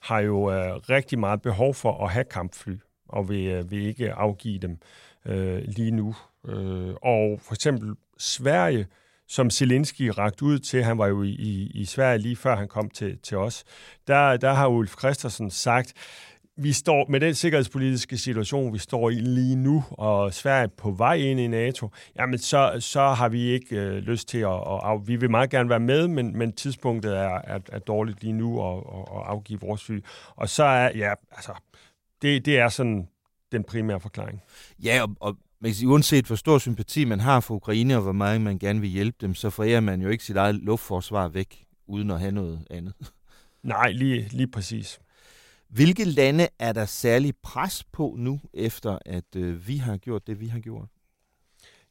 har jo rigtig meget behov for at have kampfly og vil, vil ikke afgive dem øh, lige nu. Og for eksempel Sverige som Zelinski rakte ud til, han var jo i, i, i Sverige lige før han kom til, til os, der, der har Ulf Christensen sagt, vi står med den sikkerhedspolitiske situation, vi står i lige nu, og Sverige på vej ind i NATO, jamen så, så har vi ikke ø, lyst til at, at, at Vi vil meget gerne være med, men, men tidspunktet er, er, er dårligt lige nu at, at, at afgive vores fly. Og så er, ja, altså, det, det er sådan den primære forklaring. Ja, og, og men uanset hvor stor sympati man har for Ukraine og hvor meget man gerne vil hjælpe dem, så frigør man jo ikke sit eget luftforsvar væk uden at have noget andet. Nej, lige, lige præcis. Hvilke lande er der særlig pres på nu, efter at vi har gjort det, vi har gjort?